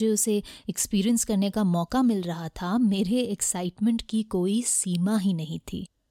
उसे एक्सपीरियंस करने का मौका मिल रहा था मेरे एक्साइटमेंट की कोई सीमा ही नहीं थी